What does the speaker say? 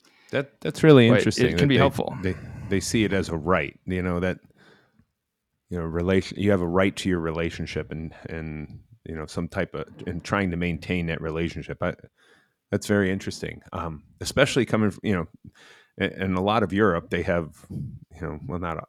That that's really interesting. But it can be they, helpful. They they see it as a right, you know, that you know, relation you have a right to your relationship and and you know, some type of and trying to maintain that relationship. I, that's very interesting, um, especially coming, from, you know, in, in a lot of Europe, they have, you know, well, not a,